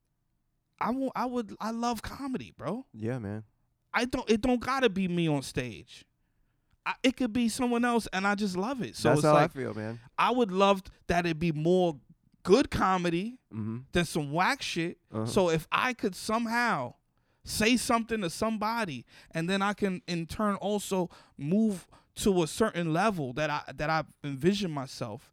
I will I would. I love comedy, bro. Yeah, man. I don't. It don't gotta be me on stage. I, it could be someone else, and I just love it. So that's it's how like, I feel, man. I would love t- that it be more good comedy mm-hmm. than some whack shit. Uh-huh. So if I could somehow say something to somebody, and then I can in turn also move to a certain level that I that I have envisioned myself,